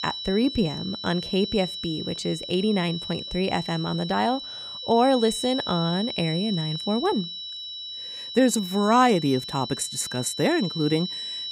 at 3 p.m. on KPFB, which is 89.3 FM on the dial, or listen on Area 941. There's a variety of topics discussed there including